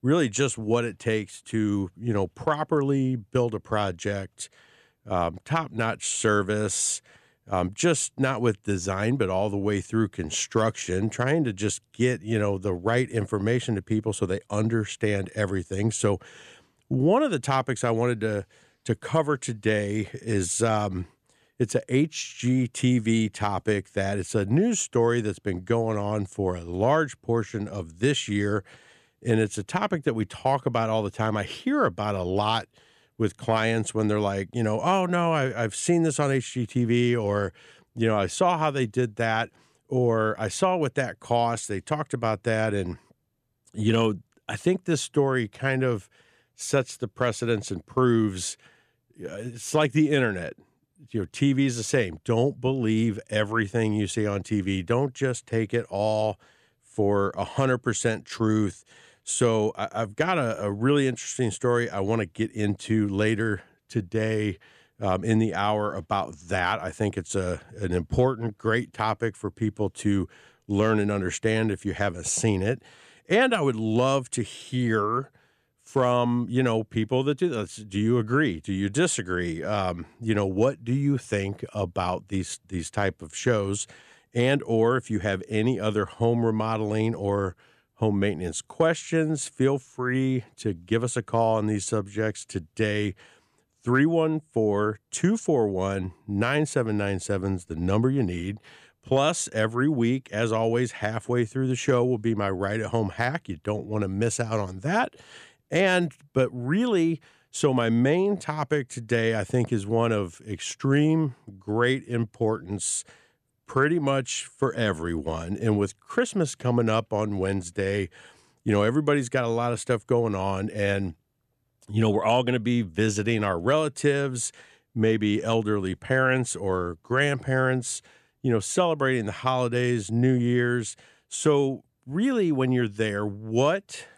Really, just what it takes to you know properly build a project, um, top-notch service, um, just not with design, but all the way through construction. Trying to just get you know the right information to people so they understand everything. So, one of the topics I wanted to to cover today is um, it's a HGTV topic that it's a news story that's been going on for a large portion of this year and it's a topic that we talk about all the time i hear about a lot with clients when they're like you know oh no I, i've seen this on hgtv or you know i saw how they did that or i saw what that cost they talked about that and you know i think this story kind of sets the precedence and proves it's like the internet your know, tv is the same don't believe everything you see on tv don't just take it all for 100% truth so i've got a, a really interesting story i want to get into later today um, in the hour about that i think it's a, an important great topic for people to learn and understand if you haven't seen it and i would love to hear from you know people that do this. do you agree do you disagree um, you know what do you think about these these type of shows and, or if you have any other home remodeling or home maintenance questions, feel free to give us a call on these subjects today. 314 241 9797 is the number you need. Plus, every week, as always, halfway through the show will be my right at home hack. You don't want to miss out on that. And, but really, so my main topic today, I think, is one of extreme great importance pretty much for everyone and with christmas coming up on wednesday you know everybody's got a lot of stuff going on and you know we're all going to be visiting our relatives maybe elderly parents or grandparents you know celebrating the holidays new years so really when you're there what